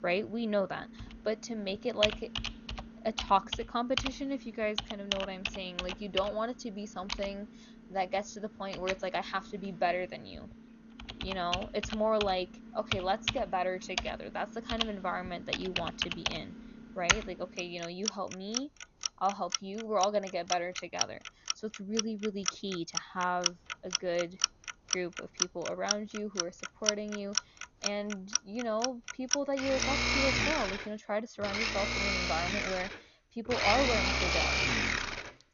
right? We know that. But to make it like a toxic competition, if you guys kind of know what I'm saying, like you don't want it to be something that gets to the point where it's like, I have to be better than you. You know, it's more like, okay, let's get better together. That's the kind of environment that you want to be in, right? Like, okay, you know, you help me, I'll help you. We're all going to get better together. So it's really, really key to have a good group of people around you who are supporting you and you know people that you look up to as well like you know try to surround yourself in an environment where people are wearing hijab